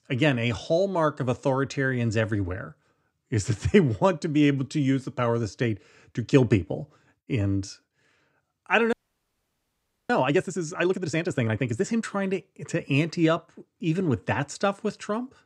again, a hallmark of authoritarians everywhere. is that they want to be able to use the power of the state to kill people. and i don't know, i guess this is, i look at the desantis thing and i think, is this him trying to, to ante up even with that stuff with trump?